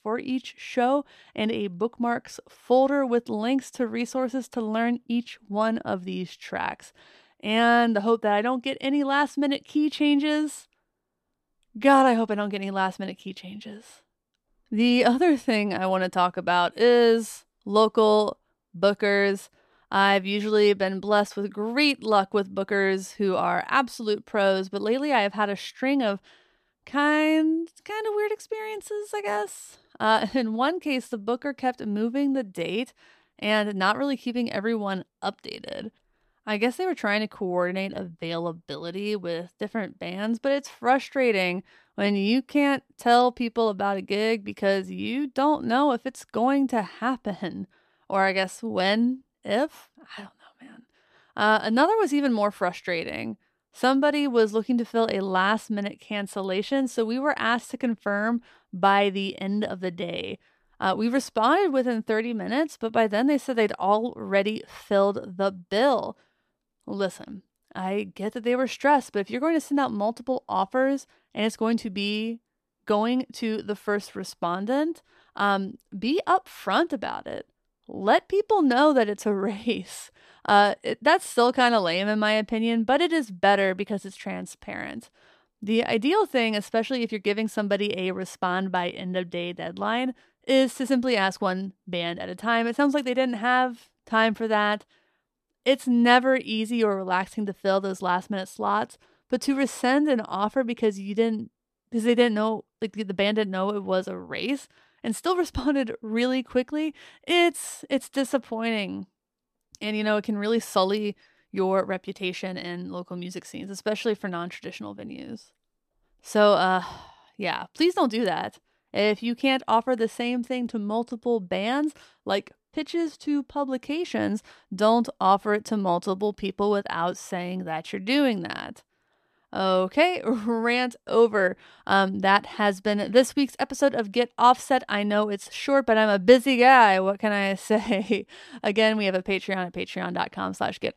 each show and a bookmarks folder with links to resources to learn each one of these tracks. And the hope that I don't get any last minute key changes. God, I hope I don't get any last minute key changes. The other thing I want to talk about is local bookers i've usually been blessed with great luck with bookers who are absolute pros but lately i have had a string of kind kind of weird experiences i guess uh, in one case the booker kept moving the date and not really keeping everyone updated i guess they were trying to coordinate availability with different bands but it's frustrating when you can't tell people about a gig because you don't know if it's going to happen or i guess when if, I don't know, man. Uh, another was even more frustrating. Somebody was looking to fill a last minute cancellation. So we were asked to confirm by the end of the day. Uh, we responded within 30 minutes, but by then they said they'd already filled the bill. Listen, I get that they were stressed, but if you're going to send out multiple offers and it's going to be going to the first respondent, um, be upfront about it. Let people know that it's a race. Uh, it, that's still kind of lame in my opinion, but it is better because it's transparent. The ideal thing, especially if you're giving somebody a respond by end of day deadline, is to simply ask one band at a time. It sounds like they didn't have time for that. It's never easy or relaxing to fill those last minute slots, but to rescind an offer because you didn't, because they didn't know, like the band didn't know it was a race. And still responded really quickly. It's it's disappointing, and you know it can really sully your reputation in local music scenes, especially for non traditional venues. So, uh, yeah, please don't do that. If you can't offer the same thing to multiple bands, like pitches to publications, don't offer it to multiple people without saying that you're doing that. Okay, rant over. Um, that has been this week's episode of Get Offset. I know it's short, but I'm a busy guy. What can I say? Again, we have a Patreon at Patreon.com/slash Get